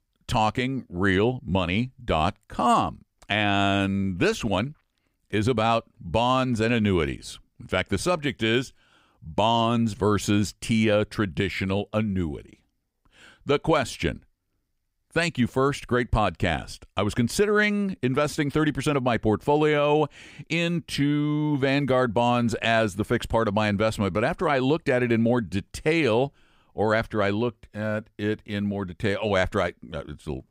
talkingrealmoney.com. And this one is about bonds and annuities. In fact, the subject is bonds versus TIA traditional annuity. The question. Thank you, first. Great podcast. I was considering investing 30% of my portfolio into Vanguard bonds as the fixed part of my investment. But after I looked at it in more detail, or after I looked at it in more detail, oh, after I, it's a little,